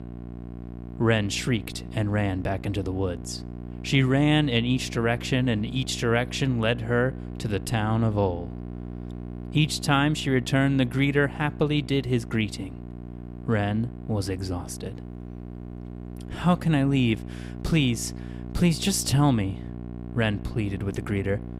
wren shrieked and ran back into the woods she ran in each direction and each direction led her to the town of oll each time she returned, the greeter happily did his greeting. Wren was exhausted. How can I leave? Please, please just tell me, Wren pleaded with the greeter.